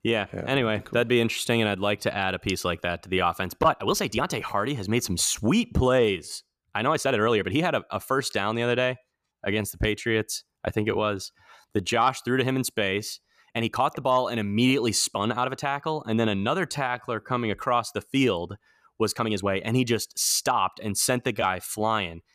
Yeah. yeah. Anyway, that'd be interesting and I'd like to add a piece like that to the offense. But I will say Deontay Hardy has made some sweet plays. I know I said it earlier, but he had a, a first down the other day against the Patriots, I think it was. The Josh threw to him in space, and he caught the ball and immediately spun out of a tackle, and then another tackler coming across the field was coming his way, and he just stopped and sent the guy flying.